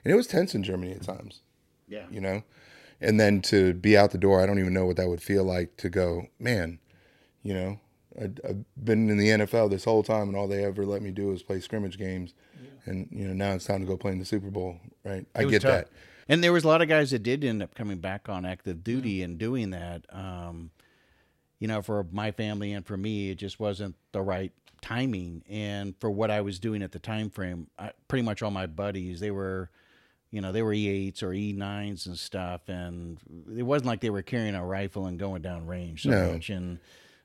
And it was tense in Germany at times. Yeah. You know? And then to be out the door, I don't even know what that would feel like to go, man, you know, I, I've been in the NFL this whole time and all they ever let me do is play scrimmage games. And, you know, now it's time to go play in the Super Bowl, right? I get tough. that. And there was a lot of guys that did end up coming back on active duty and doing that. Um, you know, for my family and for me, it just wasn't the right timing. And for what I was doing at the time frame, I, pretty much all my buddies, they were, you know, they were E8s or E9s and stuff. And it wasn't like they were carrying a rifle and going down range so no. much. And